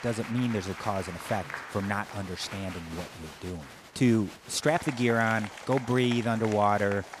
doesn't mean there's a cause and effect from not understanding what you're doing. To strap the gear on, go breathe underwater,